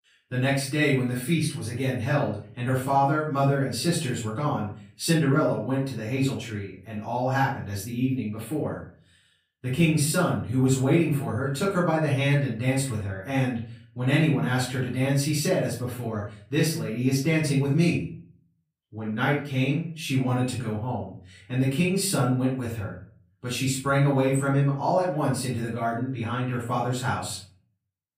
The next day, when the feast was again held, and her father, mother, and sisters were gone, Cinderella went to the hazel tree, and all happened as the evening before. The king's son, who was waiting for her, took her by the hand and danced with her, and, when anyone asked her to dance, he said, as before, This lady is dancing with me. When night came, she wanted to go home, and the king's son went with her. But she sprang away from him all at once into the garden behind her father's house.